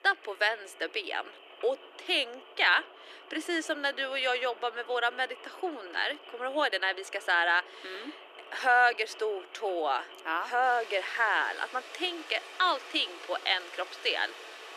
på vänster ben och tänka, precis som när du och jag jobbar med våra meditationer, kommer du ihåg det? När vi ska så här, mm. höger stor ja. höger häl, att man tänker allting på en kroppsdel,